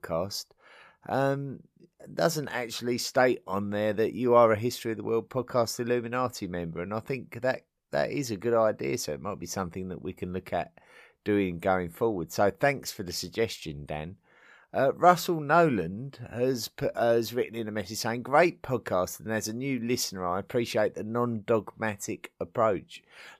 um, doesn't actually state on there that you are a History of the World podcast Illuminati member. And I think that that is a good idea. So it might be something that we can look at. Doing going forward, so thanks for the suggestion, Dan. Uh, Russell Noland has put, uh, has written in a message saying, "Great podcast, and as a new listener, I appreciate the non dogmatic approach.